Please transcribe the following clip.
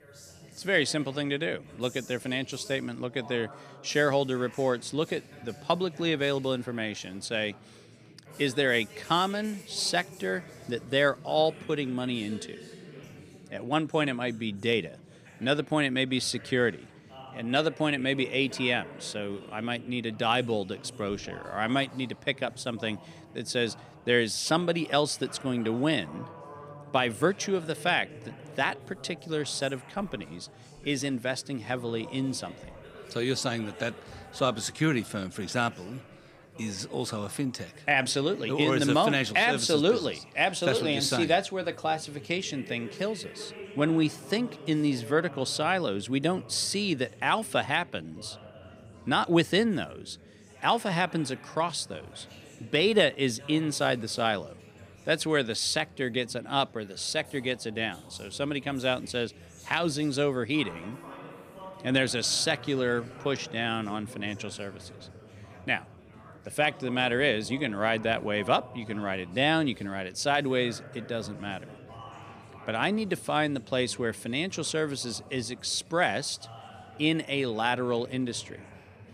It's a very simple thing to do. Look at their financial statement, look at their shareholder reports, look at the publicly available information and say, is there a common sector that they're all putting money into? At one point, it might be data. Another point, it may be security. Another point, it may be ATMs. So I might need a Diebold exposure, or I might need to pick up something that says there is somebody else that's going to win by virtue of the fact that that particular set of companies is investing heavily in something so you're saying that that cybersecurity firm for example is also a fintech absolutely or in is the it mo- a financial absolutely business. absolutely that's that's and see that's where the classification thing kills us when we think in these vertical silos we don't see that alpha happens not within those alpha happens across those beta is inside the silo that's where the sector gets an up or the sector gets a down. So somebody comes out and says, housing's overheating, and there's a secular push down on financial services. Now, the fact of the matter is, you can ride that wave up, you can ride it down, you can ride it sideways, it doesn't matter. But I need to find the place where financial services is expressed in a lateral industry.